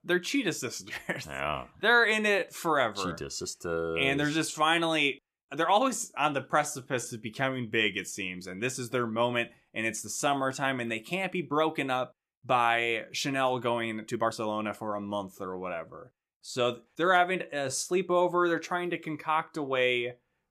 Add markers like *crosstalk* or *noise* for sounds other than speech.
they're Cheetah sisters. Yeah. *laughs* they're in it forever. Cheetah sisters. And they're just finally they're always on the precipice of becoming big it seems and this is their moment and it's the summertime and they can't be broken up by Chanel going to Barcelona for a month or whatever. So they're having a sleepover. They're trying to concoct a way